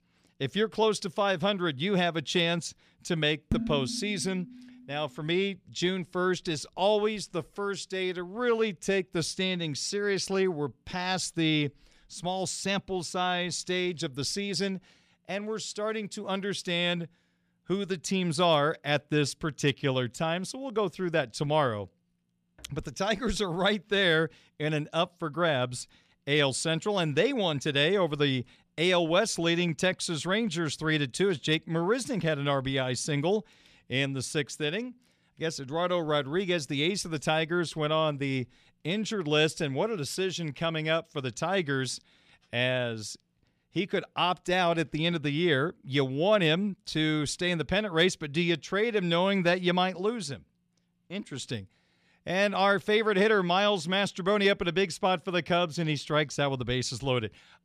If you're close to 500, you have a chance to make the postseason. Now, for me, June 1st is always the first day to really take the standing seriously. We're past the small sample size stage of the season, and we're starting to understand who the teams are at this particular time. So we'll go through that tomorrow. But the Tigers are right there in an up for grabs. AL Central and they won today over the AL West leading Texas Rangers 3 2 as Jake Marisnik had an RBI single in the sixth inning. I guess Eduardo Rodriguez, the ace of the Tigers, went on the injured list. And what a decision coming up for the Tigers as he could opt out at the end of the year. You want him to stay in the pennant race, but do you trade him knowing that you might lose him? Interesting. And our favorite hitter, Miles Masterboney, up in a big spot for the Cubs, and he strikes out with the bases loaded.